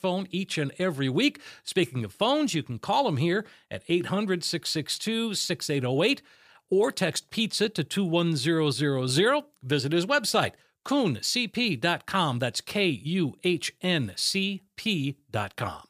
each and every week. Speaking of phones, you can call him here at 800 662 6808 or text PIZZA to 21000, visit his website, kuncp.com. That's K-U-H-N-C-P dot